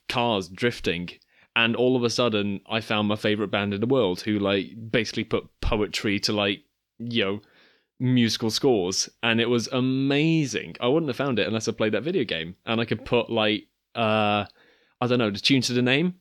cars drifting and all of a sudden i found my favorite band in the world who like basically put poetry to like you know musical scores and it was amazing i wouldn't have found it unless i played that video game and i could put like uh i don't know the tune to the name